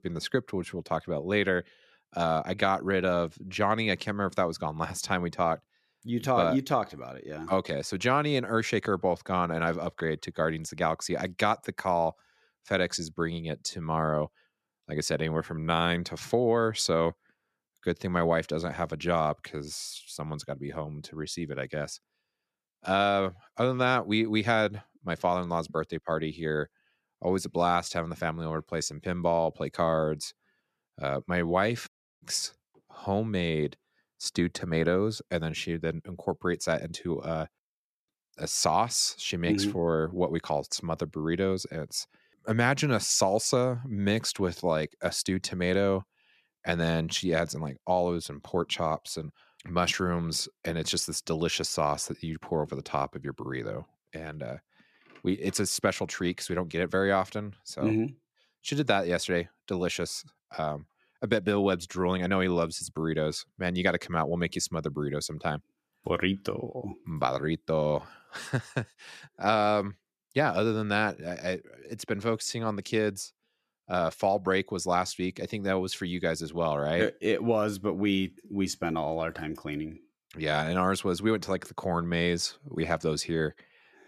the script which we'll talk about later uh i got rid of johnny i can't remember if that was gone last time we talked you talked you talked about it yeah okay so johnny and Urshaker are both gone and i've upgraded to guardians of the galaxy i got the call fedex is bringing it tomorrow like i said anywhere from nine to four so good thing my wife doesn't have a job because someone's got to be home to receive it i guess uh, other than that, we we had my father in law's birthday party here. Always a blast having the family over, to play some pinball, play cards. Uh, my wife makes homemade stewed tomatoes, and then she then incorporates that into a a sauce she makes mm-hmm. for what we call some other burritos. It's imagine a salsa mixed with like a stewed tomato, and then she adds in like olives and pork chops and mushrooms and it's just this delicious sauce that you pour over the top of your burrito. And uh we it's a special treat because we don't get it very often. So mm-hmm. she did that yesterday. Delicious. Um I bet Bill Webb's drooling. I know he loves his burritos. Man, you gotta come out. We'll make you some other burrito sometime. Burrito. burrito. um yeah other than that, I, I it's been focusing on the kids. Uh, fall break was last week i think that was for you guys as well right it, it was but we we spent all our time cleaning yeah and ours was we went to like the corn maze we have those here